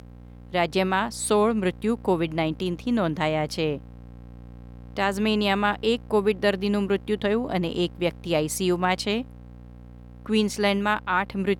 રાજ્યમાં સોળ મૃત્યુ કોવિડ નાઇન્ટીનથી નોંધાયા છે ટાઝમેનિયામાં એક કોવિડ દર્દીનું મૃત્યુ થયું અને એક વ્યક્તિ આઈસીયુમાં છે ક્વિન્સલેન્ડમાં આઠ